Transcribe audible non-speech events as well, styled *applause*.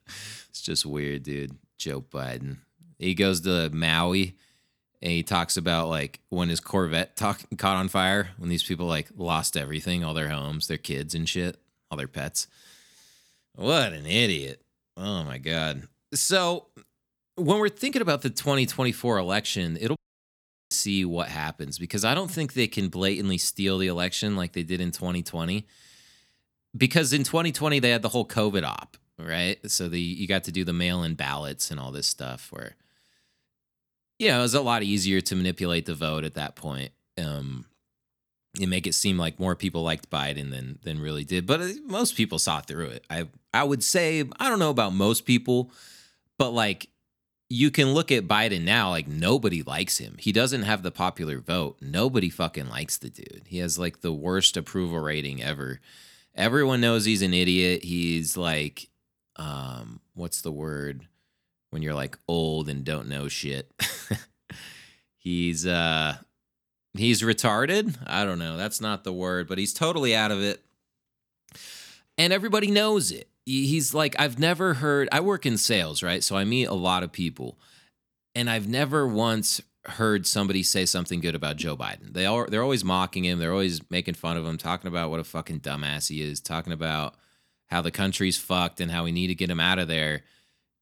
just weird dude. Joe Biden, he goes to Maui and he talks about like when his corvette talk, caught on fire, when these people like lost everything, all their homes, their kids and shit, all their pets. What an idiot. Oh my god. So when we're thinking about the 2024 election, it'll see what happens because I don't think they can blatantly steal the election like they did in 2020. Because in 2020 they had the whole COVID op, right? So the you got to do the mail-in ballots and all this stuff where you know, it was a lot easier to manipulate the vote at that point. Um and make it seem like more people liked Biden than than really did. But most people saw through it. I I would say, I don't know about most people, but like you can look at Biden now, like nobody likes him. He doesn't have the popular vote. Nobody fucking likes the dude. He has like the worst approval rating ever. Everyone knows he's an idiot. He's like, um, what's the word when you're like old and don't know shit? *laughs* he's uh He's retarded. I don't know. That's not the word, but he's totally out of it, and everybody knows it. He's like I've never heard. I work in sales, right? So I meet a lot of people, and I've never once heard somebody say something good about Joe Biden. They are. They're always mocking him. They're always making fun of him. Talking about what a fucking dumbass he is. Talking about how the country's fucked and how we need to get him out of there.